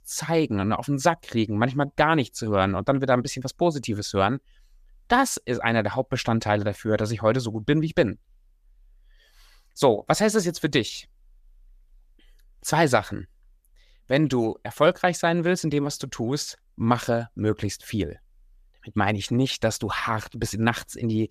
zeigen und auf den Sack kriegen, manchmal gar nichts zu hören und dann wieder ein bisschen was Positives hören, das ist einer der Hauptbestandteile dafür, dass ich heute so gut bin, wie ich bin. So, was heißt das jetzt für dich? Zwei Sachen. Wenn du erfolgreich sein willst in dem, was du tust, mache möglichst viel. Damit meine ich nicht, dass du hart bis nachts in die,